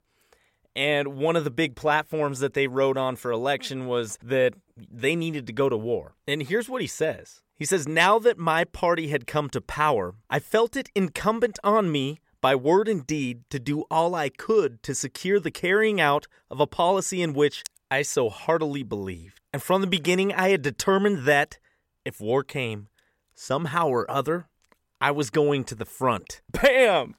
And one of the big platforms that they wrote on for election was that they needed to go to war. And here's what he says He says, Now that my party had come to power, I felt it incumbent on me, by word and deed, to do all I could to secure the carrying out of a policy in which I so heartily believed. And from the beginning, I had determined that if war came, somehow or other, I was going to the front. Bam!